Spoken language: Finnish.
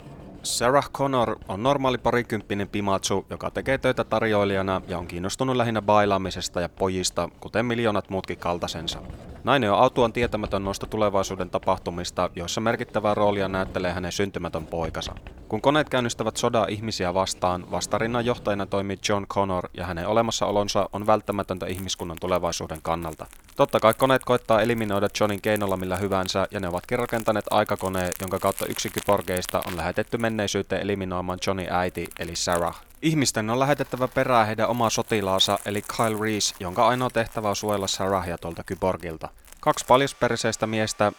Sarah Connor on normaali parikymppinen pimatsu, joka tekee töitä tarjoilijana ja on kiinnostunut lähinnä bailaamisesta ja pojista, kuten miljoonat muutkin kaltaisensa. Nainen on autuan tietämätön noista tulevaisuuden tapahtumista, joissa merkittävää roolia näyttelee hänen syntymätön poikansa. Kun koneet käynnistävät sodaa ihmisiä vastaan, vastarinnan johtajana toimii John Connor ja hänen olemassaolonsa on välttämätöntä ihmiskunnan tulevaisuuden kannalta. Totta kai koneet koittaa eliminoida Johnin keinolla millä hyvänsä ja ne ovatkin rakentaneet aikakoneen, jonka kautta yksi kyborgeista on lähetetty menneisyyteen eliminoimaan Johnny äiti eli Sarah. Ihmisten on lähetettävä perää heidän omaa sotilaansa eli Kyle Reese, jonka ainoa on tehtävä on suojella Sarahia tuolta kyborgilta. Kaksi palisperiseistä miestä